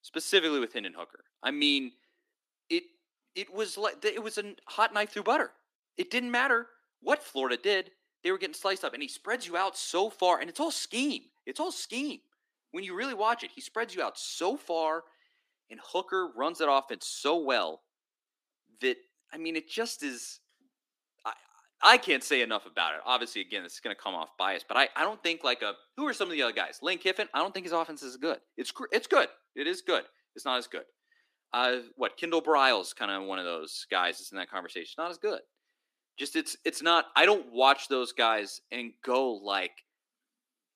specifically with Hinden Hooker. I mean, it it was like it was a hot knife through butter. It didn't matter what Florida did. They were getting sliced up, and he spreads you out so far, and it's all scheme. It's all scheme. When you really watch it, he spreads you out so far, and Hooker runs that offense so well that I mean, it just is. I I can't say enough about it. Obviously, again, this is going to come off bias, but I I don't think like a who are some of the other guys. Lane Kiffin, I don't think his offense is good. It's it's good. It is good. It's not as good. Uh, what Kendall Bryles, kind of one of those guys that's in that conversation. Not as good. Just it's it's not I don't watch those guys and go like